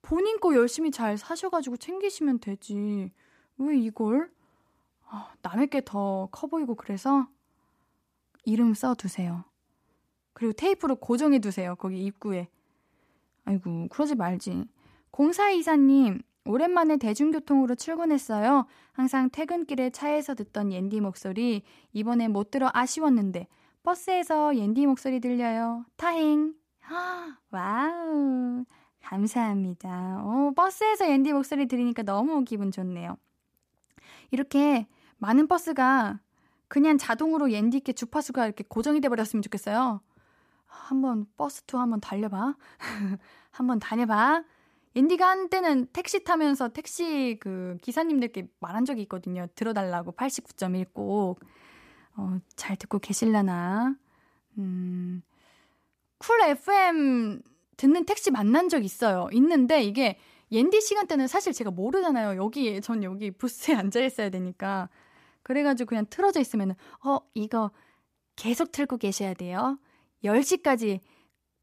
본인 거 열심히 잘 사셔가지고 챙기시면 되지 왜 이걸? 남의 게더커 보이고 그래서 이름 써두세요 그리고 테이프로 고정해두세요 거기 입구에 아이고 그러지 말지 공사 이사님, 오랜만에 대중교통으로 출근했어요. 항상 퇴근길에 차에서 듣던 옌디 목소리. 이번에 못 들어 아쉬웠는데. 버스에서 옌디 목소리 들려요. 타행 와우. 감사합니다. 오, 버스에서 옌디 목소리 들으니까 너무 기분 좋네요. 이렇게 많은 버스가 그냥 자동으로 옌디께 주파수가 이렇게 고정이 되어버렸으면 좋겠어요. 한번 버스 투 한번 달려봐. 한번 다녀봐. 인디가 한때는 택시 타면서 택시 그 기사님들께 말한 적이 있거든요. 들어달라고 89.1 꼭. 어, 잘 듣고 계실려나 음, 쿨 FM 듣는 택시 만난 적 있어요. 있는데 이게 얜디 시간 때는 사실 제가 모르잖아요. 여기전 여기 부스에 앉아있어야 되니까. 그래가지고 그냥 틀어져 있으면, 어, 이거 계속 틀고 계셔야 돼요. 10시까지.